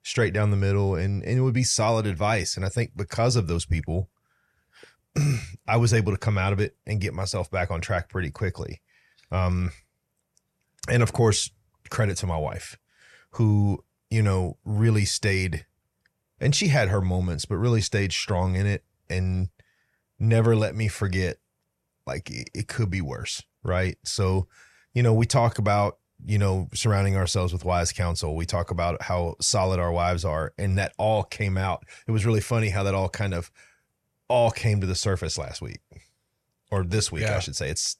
straight down the middle and and it would be solid advice and I think because of those people I was able to come out of it and get myself back on track pretty quickly um and of course credit to my wife who you know really stayed and she had her moments but really stayed strong in it and never let me forget like it, it could be worse right so you know we talk about you know surrounding ourselves with wise counsel we talk about how solid our wives are and that all came out it was really funny how that all kind of all came to the surface last week or this week yeah. i should say it's